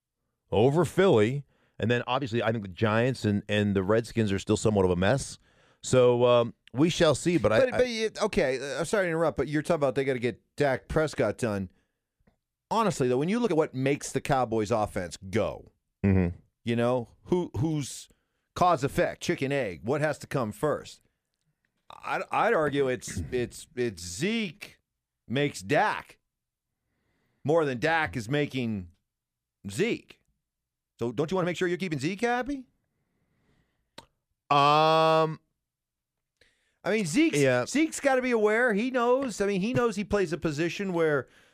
over Philly. And then, obviously, I think the Giants and, and the Redskins are still somewhat of a mess, so um, we shall see. But I, but, but okay, I'm sorry to interrupt, but you're talking about they got to get Dak Prescott done. Honestly, though, when you look at what makes the Cowboys' offense go, mm-hmm. you know who who's cause effect, chicken egg, what has to come first? I'd, I'd argue it's it's it's Zeke makes Dak more than Dak is making Zeke. So don't you want to make sure you're keeping Zeke happy? Um I mean Zeke Zeke's, yeah. Zeke's got to be aware. He knows, I mean he knows he plays a position where